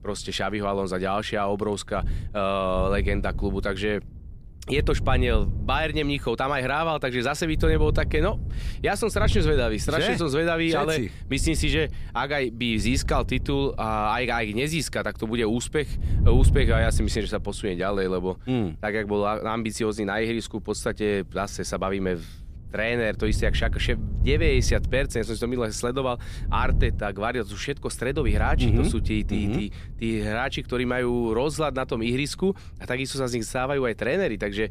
proste Šaviho Alonza, ďalšia obrovská e, legenda klubu. Takže... Je to Španiel, Bayern Mníchov, tam aj hrával, takže zase by to nebolo také, no... Ja som strašne zvedavý, strašne že? som zvedavý, Čači? ale myslím si, že ak aj by získal titul a aj ich nezíska, tak to bude úspech, úspech a ja si myslím, že sa posunie ďalej, lebo mm. tak, jak bolo ambiciózny na ihrisku. v podstate zase sa bavíme... v tréner, to isté, ak však 90%, ja som si to myslel, sledoval, Arte, Guardia, to sú všetko stredoví hráči, to mm-hmm. sú tí, tí, tí, tí hráči, ktorí majú rozhľad na tom ihrisku a takisto sa z nich stávajú aj tréneri, takže